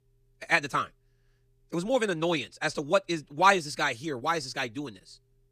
at the time. It was more of an annoyance as to what is, why is this guy here? Why is this guy doing this?